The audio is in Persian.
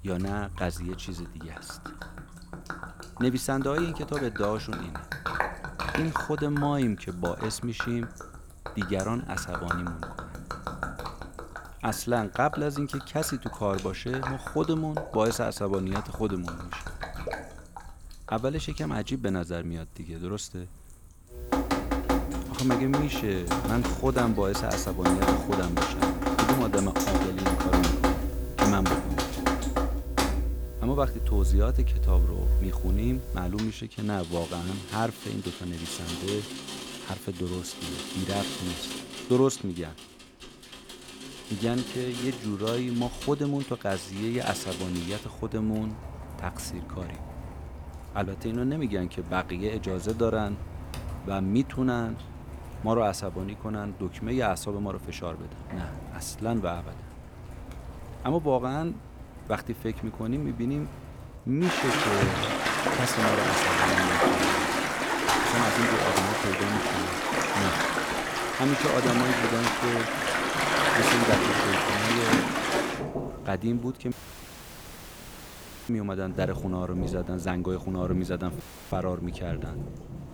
یا نه قضیه چیز دیگه است نویسنده های این کتاب ادعاشون اینه این خود ماییم که باعث میشیم دیگران عصبانی مون کنند. اصلا قبل از اینکه کسی تو کار باشه ما خودمون باعث عصبانیت خودمون میشیم اولش یکم عجیب به نظر میاد دیگه درسته آخه مگه میشه من خودم باعث عصبانیت خودم بشم کدوم آدم عاقلی این کارو میکنه که من بکنم اما وقتی توضیحات کتاب رو میخونیم معلوم میشه که نه واقعا حرف این دوتا نویسنده حرف درستیه بی ربط نیست درست میگن میگن که یه جورایی ما خودمون تا قضیه ی عصبانیت خودمون تقصیر کاریم. البته اینو نمیگن که بقیه اجازه دارن و میتونن ما رو عصبانی کنن دکمه اعصاب ما رو فشار بدن نه اصلا و ابدا اما واقعا وقتی فکر میکنیم میبینیم میشه که کسی ما رو عصبانی نکنه اصلا از اینجور آدما پیدا میشن نه همیشه آدمایی بودن که مثل این بچه شیطونای قدیم بود که میومدن در خونه ها رو میزدن زنگای خونه ها رو میزدن فرار میکردن